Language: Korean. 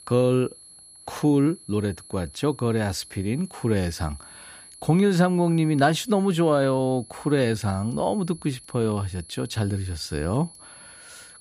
걸쿨 노래 듣고 왔죠. 거래 아스피린 쿨의 해상. 0130님이 날씨 너무 좋아요. 쿨의 해상 너무 듣고 싶어요 하셨죠. 잘 들으셨어요.